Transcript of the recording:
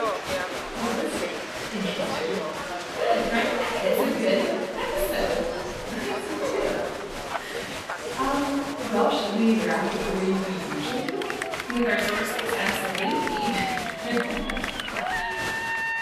was interesting good right i think it's yeah. a good episode i think so too um well should we wrap up the way we usually do with our sources absolutely